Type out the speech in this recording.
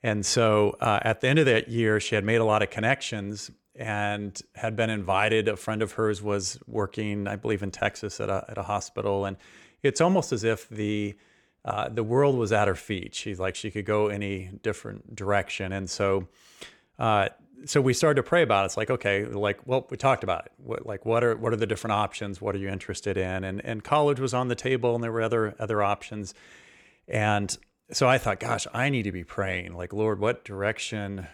And so, uh, at the end of that year, she had made a lot of connections and had been invited. A friend of hers was working, I believe, in Texas at a at a hospital. And it's almost as if the uh, the world was at her feet. She's like she could go any different direction, and so. Uh, so we started to pray about it. It's like, okay, like, well, we talked about it. What like what are what are the different options? What are you interested in? And and college was on the table and there were other other options. And so I thought, gosh, I need to be praying. Like, Lord, what direction